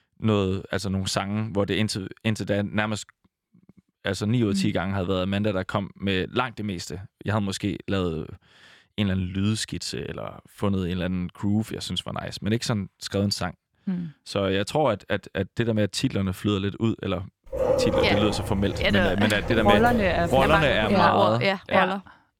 noget, altså nogle sange, hvor det indtil, indtil da nærmest altså 9 ud af 10 gange havde været Amanda, der kom med langt det meste. Jeg havde måske lavet en eller anden lydskitse eller fundet en eller anden groove, jeg synes var nice, men ikke sådan skrevet en sang. Hmm. Så jeg tror at at at det der med at titlerne flyder lidt ud eller titler yeah. det lyder så formelt, ja, det var, men ja, det var, men at det der med rollerne, rollerne er meget, er meget ja, ja. Roller.